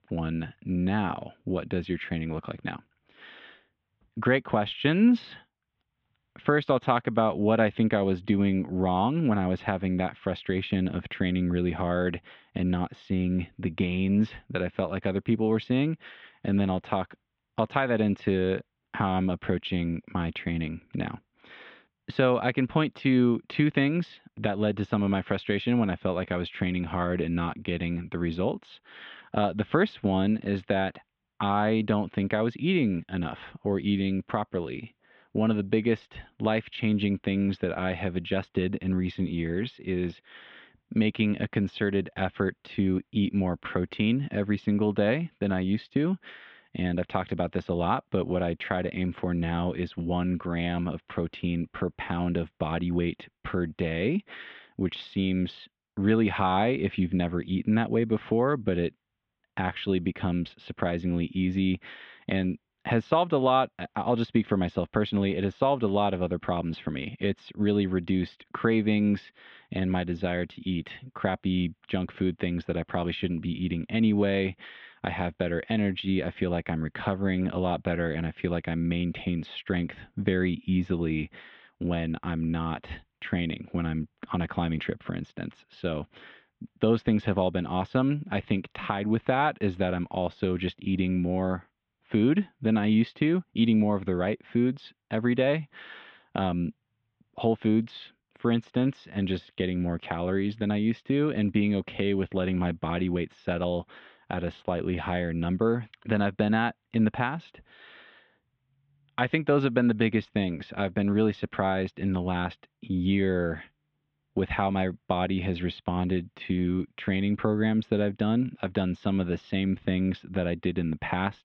one now? What does your training look like now? Great questions first i'll talk about what i think i was doing wrong when i was having that frustration of training really hard and not seeing the gains that i felt like other people were seeing and then i'll talk i'll tie that into how i'm approaching my training now so i can point to two things that led to some of my frustration when i felt like i was training hard and not getting the results uh, the first one is that i don't think i was eating enough or eating properly one of the biggest life changing things that I have adjusted in recent years is making a concerted effort to eat more protein every single day than I used to. And I've talked about this a lot, but what I try to aim for now is one gram of protein per pound of body weight per day, which seems really high if you've never eaten that way before, but it actually becomes surprisingly easy. And has solved a lot. I'll just speak for myself personally. It has solved a lot of other problems for me. It's really reduced cravings and my desire to eat crappy junk food things that I probably shouldn't be eating anyway. I have better energy. I feel like I'm recovering a lot better and I feel like I maintain strength very easily when I'm not training, when I'm on a climbing trip, for instance. So those things have all been awesome. I think tied with that is that I'm also just eating more. Food than I used to eating more of the right foods every day, um, whole foods for instance, and just getting more calories than I used to, and being okay with letting my body weight settle at a slightly higher number than I've been at in the past. I think those have been the biggest things. I've been really surprised in the last year with how my body has responded to training programs that I've done. I've done some of the same things that I did in the